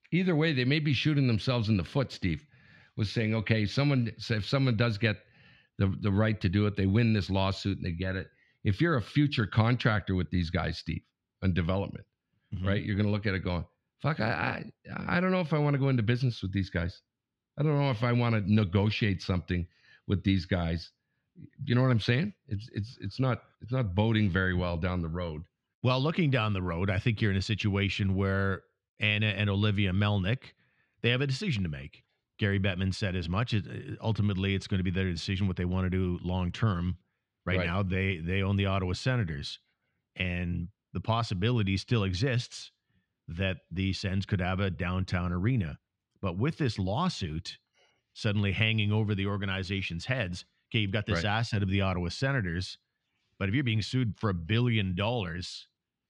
either way they may be shooting themselves in the foot steve was saying okay someone if someone does get the, the right to do it they win this lawsuit and they get it if you're a future contractor with these guys steve on development mm-hmm. right you're gonna look at it going fuck i i, I don't know if i want to go into business with these guys i don't know if i want to negotiate something with these guys you know what i'm saying it's it's it's not it's not boating very well down the road well, looking down the road, I think you're in a situation where Anna and Olivia Melnick, they have a decision to make. Gary Bettman said as much. Ultimately it's going to be their decision what they want to do long term. Right, right now, they, they own the Ottawa Senators. And the possibility still exists that the SENS could have a downtown arena. But with this lawsuit suddenly hanging over the organization's heads, okay, you've got this right. asset of the Ottawa Senators, but if you're being sued for a billion dollars